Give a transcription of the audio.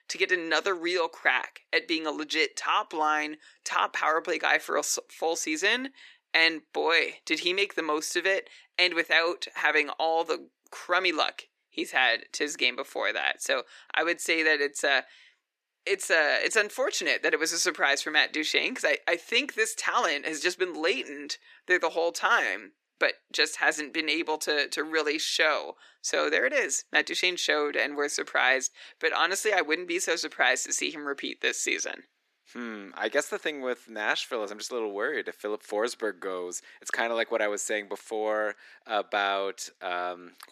to get another real crack at being a legit top line, top power play guy for a full season. And boy, did he make the most of it and without having all the crummy luck he's had to his game before that. So I would say that it's a uh, it's a, uh, it's unfortunate that it was a surprise for Matt Duchene because I, I think this talent has just been latent there the whole time, but just hasn't been able to to really show. So there it is. Matt Duchesne showed and we're surprised. But honestly I wouldn't be so surprised to see him repeat this season. Hmm. I guess the thing with Nashville is I'm just a little worried. If Philip Forsberg goes, it's kind of like what I was saying before about